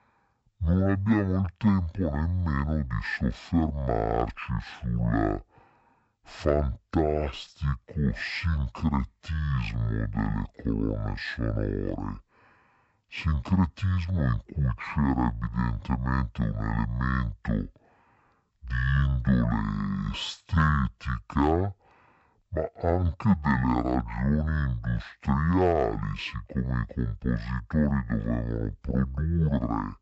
Non abbiamo il tempo nemmeno di soffermarci sul fantastico sincretismo delle colonne sonore. Sincretismo in cui c'era evidentemente un elemento di indole estetica, ma anche delle ragioni industriali, siccome i compositori dovevano produrre